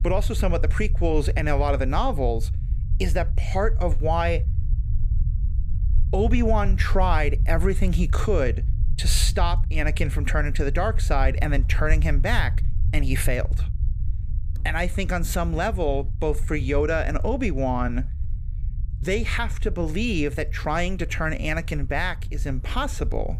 but also somewhat the prequels and a lot of the novels, is that part of why Obi Wan tried everything he could to stop Anakin from turning to the dark side and then turning him back, and he failed. And I think on some level, both for Yoda and Obi Wan, they have to believe that trying to turn Anakin back is impossible,